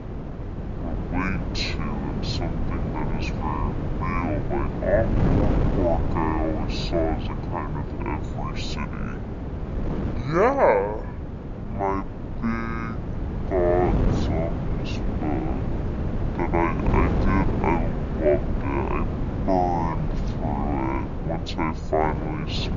relate to and something that is very real like ah more pork i always saw as a kind of every city yeah my big thoughts on this book that i, I did i loved it i burned through it once i finally